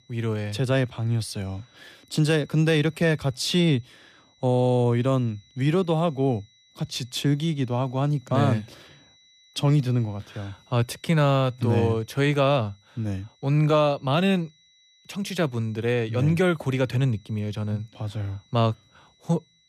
위로의 제자의 방이었어요. 진짜 근데 이렇게 같이 어, 이런 위로도 하고 같이 즐기기도 하고 하니까 네. 정이 드는 거 같아요. 아, 특히나 또 네. 저희가 네. 온갖 많은 청취자 분들의 연결 고리가 네. 되는 느낌이에요. 저는 맞아요. 막 호,